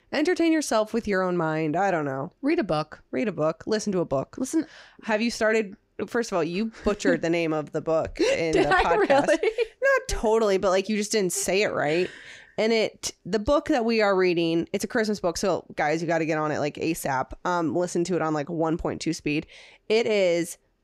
Entertain yourself with your own mind. I don't know. Read a book. Read a book. Listen to a book. Listen. Have you started? first of all you butchered the name of the book in the podcast really? not totally but like you just didn't say it right and it the book that we are reading it's a christmas book so guys you got to get on it like asap um, listen to it on like 1.2 speed it is